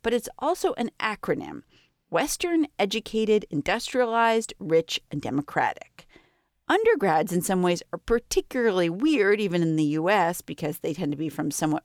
but it's also an acronym Western Educated, Industrialized, Rich, and Democratic. Undergrads, in some ways, are particularly weird, even in the US, because they tend to be from somewhat